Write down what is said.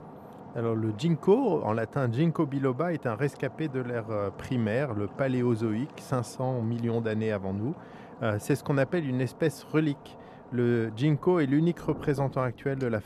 Alors, le ginkgo, en latin, ginkgo biloba, est un rescapé de l'ère primaire, le paléozoïque, 500 millions d'années avant nous. Euh, c'est ce qu'on appelle une espèce relique. Le Ginkgo est l'unique représentant actuel de la